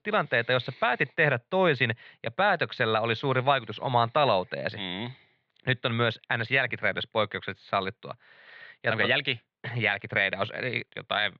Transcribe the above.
tilanteita, jossa päätit tehdä toisin ja päätöksellä oli suuri vaikutus omaan talouteesi. Mm. Nyt on myös NS-jälkitreidaus poikkeuksellisesti sallittua. Ja Onko jälki? eli jotain